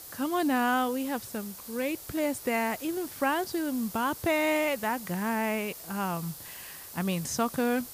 come on now, we have some great players there, even France with Mbappe, that guy. Um, I mean, soccer.